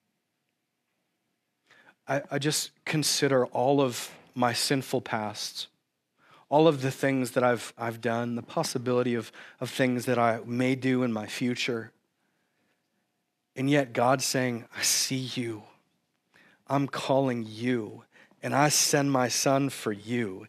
I, I just consider all of my sinful past, all of the things that I've, I've done, the possibility of, of things that I may do in my future. And yet God's saying, I see you, I'm calling you, and I send my son for you,